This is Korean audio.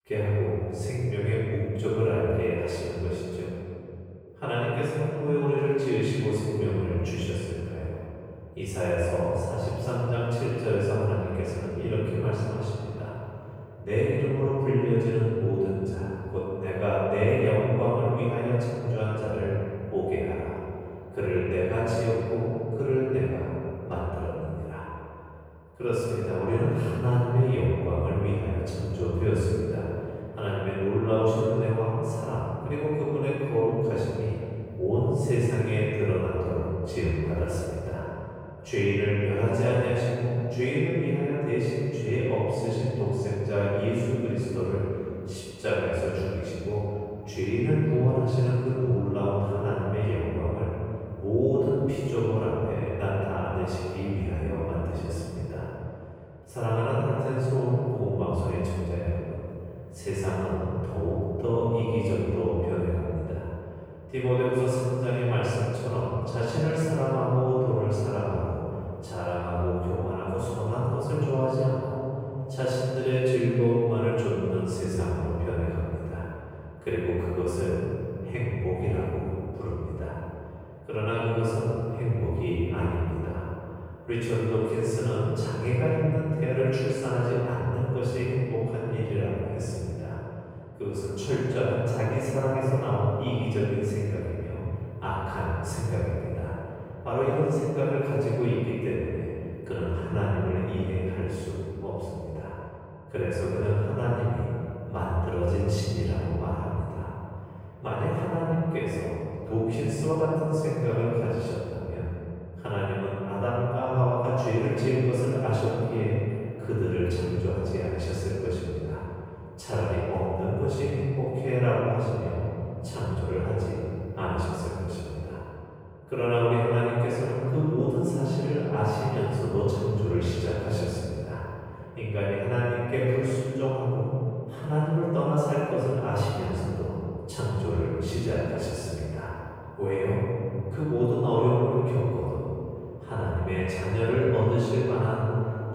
하고 생명의 목적을 알게 하시는 것이죠. 하나님께서는 왜 우리를 지으시고 생명을 주셨을까요? 이사야서 43장 7절에서 하나님께서는 이렇게 말씀하십니다. 내 이름으로 불려지는 모든 자, 곧 내가 내 영광을 위하여 창조한 자를 오게 하라. 그를 내가 지었고 그를 내가 만들었느니라. 그렇습니다. 우리는 하나님의 영광을 위하여 창조되었습니다. 하나님의 놀라우신 은혜와 사랑, 그리고 그분의 거룩하심이 온 세상에 드러나도록 지음받았습니다. 죄인을 멸하지 아니하시고 죄인을 위하여 대신 죄 없으신 독생자 예수 그리스도를 십자가에서 죽이시고 죄인을 구원하시는 그 놀라운 하나님의 영광을 모든 피조물 앞에 나타내시기 위하여 만드셨습니다. 사랑하는 할튼 서울 복음방송의 청자 여러분, 세상은 더욱 더 이기적으로 변해갑니다. 디모데후서 3장의 말씀처럼 자신을 사랑하고 돈을 사랑하고 자랑하고 교만하고 선한 것을 좋아하지 않고 자신들의 즐거움만을 좇는 세상으로 변해갑니다. 그리고 그것을 행복이라고 부릅니다. 그러나 그것은 행복이 아닙니다. 리처드 도킨스는 장애가 있는 태아를 출산하지 않는 것이 행복한 일이라고 했습니다. 그것은 철저한 자기 사랑에서 나온 이기적인 생각이며 악한 생각입니다. 바로 이런 생각을 가지고 있기 때문에 그는 하나님을 이해할 수 없습니다. 그래서 그는 하나님이 만들어진 신이라고 말합니다. 만일 하나님께서 도킨스와 같은 생각을 가지셨다면 하나님은 아담과 하와가 죄를 지을 것을 아셨기에 그들을 창조하지 않으셨을 것입니다. 차라리 없는 것이 행복해라고 하시며, 창조를 하지 않으셨을 것입니다. 그러나 우리 하나님께서는 그 모든 사실을 아시면서도 창조를 시작하셨습니다. 인간이 하나님께 불순종하고 하나님을 떠나 살 것을 아시면서도 창조를 시작하셨습니다. 왜요? 그 모든 어려움을 겪어도 하나님의 자녀를 얻으실 만한